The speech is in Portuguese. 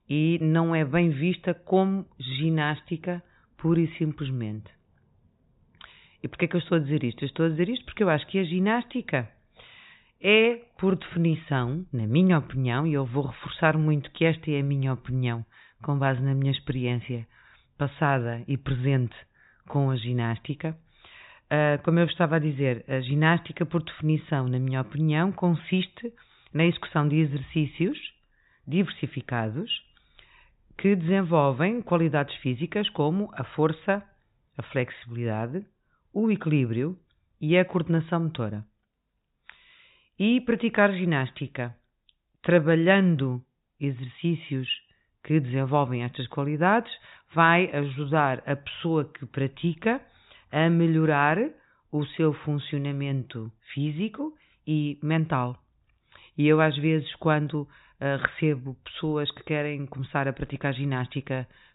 e não é bem vista como ginástica pura e simplesmente. E porquê que eu estou a dizer isto? Eu estou a dizer isto porque eu acho que a ginástica. É, por definição, na minha opinião, e eu vou reforçar muito que esta é a minha opinião, com base na minha experiência passada e presente com a ginástica, uh, como eu estava a dizer, a ginástica, por definição, na minha opinião, consiste na execução de exercícios diversificados que desenvolvem qualidades físicas como a força, a flexibilidade, o equilíbrio e a coordenação motora. E praticar ginástica, trabalhando exercícios que desenvolvem estas qualidades, vai ajudar a pessoa que pratica a melhorar o seu funcionamento físico e mental. E eu, às vezes, quando recebo pessoas que querem começar a praticar ginástica